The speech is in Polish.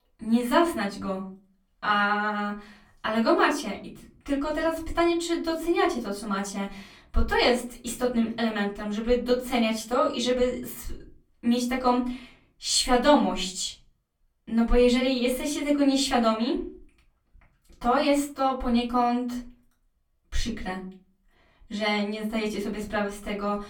nie zaznać go, a... ale go macie i. T- tylko teraz pytanie, czy doceniacie to, co macie? Bo to jest istotnym elementem, żeby doceniać to i żeby mieć taką świadomość. No bo jeżeli jesteście tego nieświadomi, to jest to poniekąd przykre. Że nie zdajecie sobie sprawy z tego,